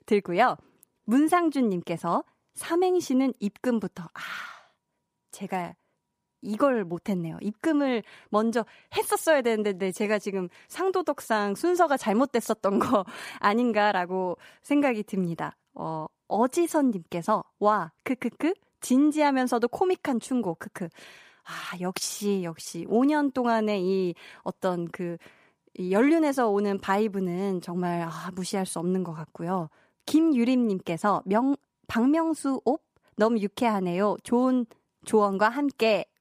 들고요. 문상준님께서 삼행시는 입금부터, 아, 제가 이걸 못했네요. 입금을 먼저 했었어야 되는데, 네, 제가 지금 상도덕상 순서가 잘못됐었던 거 아닌가라고 생각이 듭니다. 어, 어지선님께서 와, 크크크. 진지하면서도 코믹한 충고, 크크. 아, 역시, 역시. 5년 동안의 이 어떤 그 연륜에서 오는 바이브는 정말 아, 무시할 수 없는 것 같고요. 김유림님께서 명, 박명수 옵? 너무 유쾌하네요. 좋은 조언과 함께